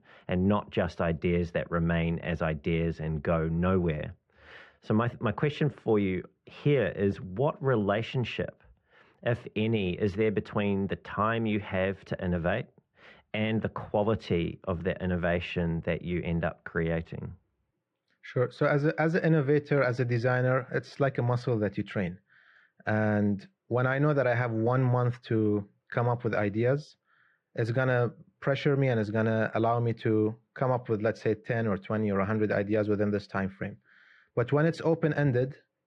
and not just ideas that remain as ideas and go nowhere so my my question for you here is what relationship, if any, is there between the time you have to innovate and the quality of the innovation that you end up creating sure so as, a, as an innovator as a designer, it's like a muscle that you train and when i know that i have one month to come up with ideas it's going to pressure me and it's going to allow me to come up with let's say 10 or 20 or 100 ideas within this time frame but when it's open-ended